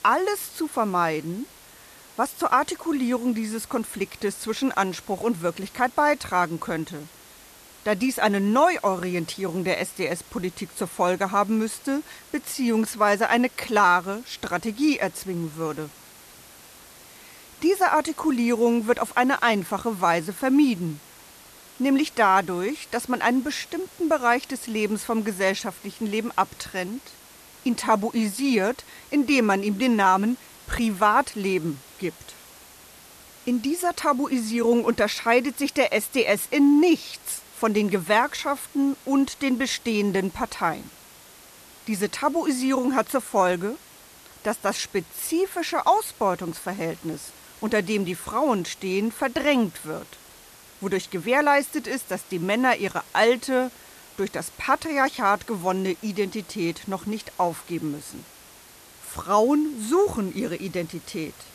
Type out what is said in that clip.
alles zu vermeiden, was zur Artikulierung dieses Konfliktes zwischen Anspruch und Wirklichkeit beitragen könnte, da dies eine Neuorientierung der SDS-Politik zur Folge haben müsste, beziehungsweise eine klare Strategie erzwingen würde. Diese Artikulierung wird auf eine einfache Weise vermieden nämlich dadurch, dass man einen bestimmten Bereich des Lebens vom gesellschaftlichen Leben abtrennt, ihn tabuisiert, indem man ihm den Namen Privatleben gibt. In dieser Tabuisierung unterscheidet sich der SDS in nichts von den Gewerkschaften und den bestehenden Parteien. Diese Tabuisierung hat zur Folge, dass das spezifische Ausbeutungsverhältnis, unter dem die Frauen stehen, verdrängt wird, wodurch gewährleistet ist, dass die Männer ihre alte, durch das Patriarchat gewonnene Identität noch nicht aufgeben müssen. Frauen suchen ihre Identität.